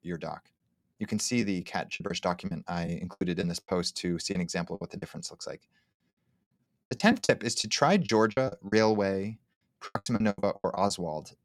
your doc. You can see the cat gibberish document I included in this post to see an example of what the difference looks like. The tenth tip is to try Georgia, Railway, Proxima Nova, or Oswald